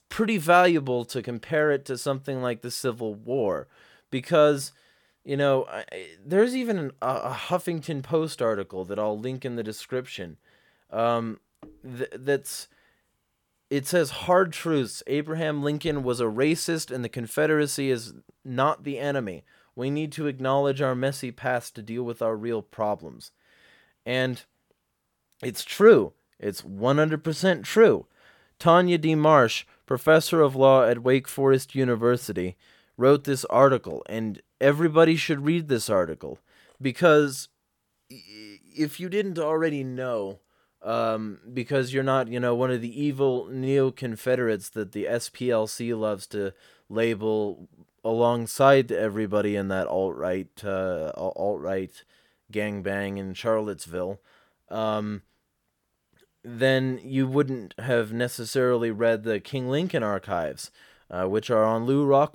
pretty valuable to compare it to something like the Civil War because you know, I, I, there's even an, a, a Huffington Post article that I'll link in the description um, th- that's, it says, hard truths. Abraham Lincoln was a racist and the Confederacy is not the enemy. We need to acknowledge our messy past to deal with our real problems. And it's true. It's 100% true. Tanya D. Marsh, professor of law at Wake Forest University, wrote this article. And everybody should read this article because if you didn't already know, um, because you're not you know, one of the evil neo-Confederates that the SPLC loves to label alongside everybody in that alt-right, uh, alt-right gangbang in Charlottesville, um, then you wouldn't have necessarily read the King Lincoln archives, uh, which are on